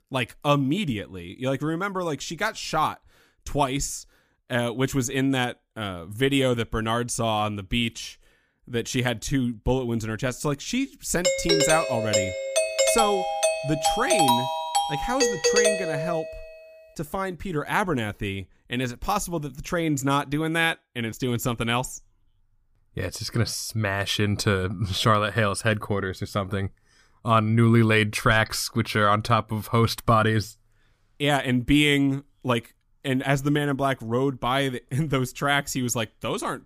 like immediately. You, like remember? Like she got shot twice, uh, which was in that uh, video that Bernard saw on the beach that she had two bullet wounds in her chest so like she sent teams out already so the train like how's the train gonna help to find peter abernathy and is it possible that the train's not doing that and it's doing something else yeah it's just gonna smash into charlotte hale's headquarters or something on newly laid tracks which are on top of host bodies yeah and being like and as the man in black rode by the, in those tracks he was like those aren't